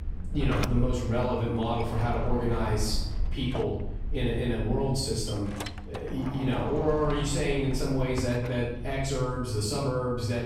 you know the most relevant model for how to organize people in a, in a world system, you know, or are you saying in some ways that that exurbs, the suburbs, that